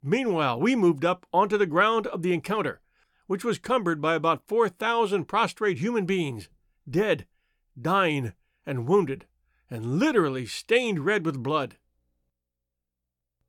Meanwhile, we moved up onto the ground of the encounter. Which was cumbered by about 4,000 prostrate human beings, dead, dying, and wounded, and literally stained red with blood.